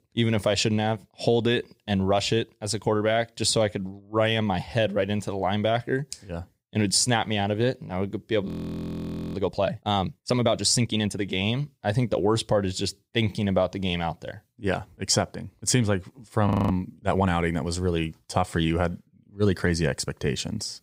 even if I shouldn't have, hold it and rush it as a quarterback just so I could ram my head right into the linebacker. Yeah. And it would snap me out of it and I would be able to go play. Um, something about just sinking into the game i think the worst part is just thinking about the game out there yeah accepting it seems like from that one outing that was really tough for you had really crazy expectations